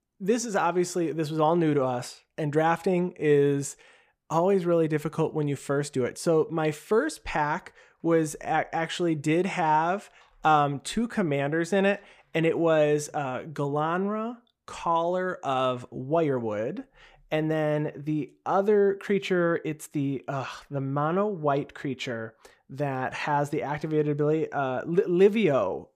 this is obviously this was all new to us and drafting is always really difficult when you first do it so my first pack was actually did have um two commanders in it and it was uh galanra Collar of wirewood and then the other creature it's the uh the mono white creature that has the activated ability uh livio